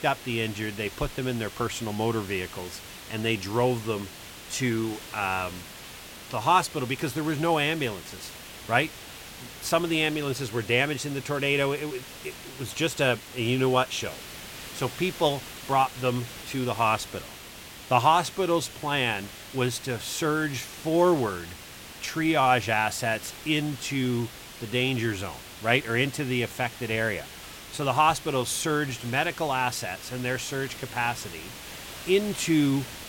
up the injured they put them in their personal motor vehicles and they drove them to um, the hospital, because there was no ambulances, right? Some of the ambulances were damaged in the tornado. It, it was just a, a you know what show, so people brought them to the hospital. The hospital's plan was to surge forward, triage assets into the danger zone, right, or into the affected area. So the hospital surged medical assets and their surge capacity into.